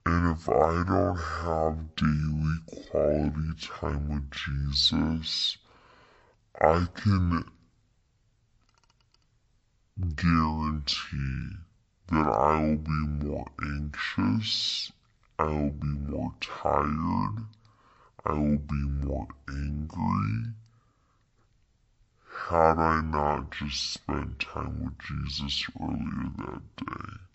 and if I don't have daily quality time with Jesus, I can guarantee that I will be more anxious, I will be more tired, I will be more angry. Had I not just spent time with Jesus earlier that day,